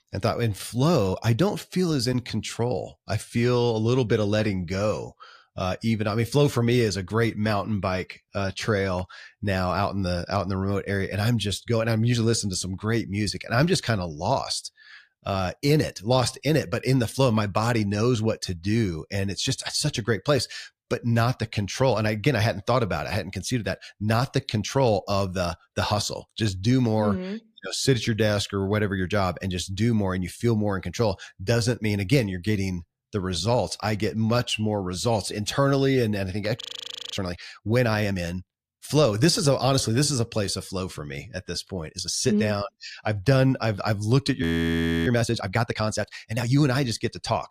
and thought in flow, I don't feel as in control. I feel a little bit of letting go. Uh, even i mean flow for me is a great mountain bike uh, trail now out in the out in the remote area and i'm just going i'm usually listening to some great music and i'm just kind of lost uh, in it lost in it but in the flow my body knows what to do and it's just it's such a great place but not the control and I, again i hadn't thought about it i hadn't conceded that not the control of the the hustle just do more mm-hmm. you know sit at your desk or whatever your job and just do more and you feel more in control doesn't mean again you're getting the results i get much more results internally and, and i think externally when i am in flow this is a, honestly this is a place of flow for me at this point is a sit mm-hmm. down i've done i've i've looked at your message i've got the concept and now you and i just get to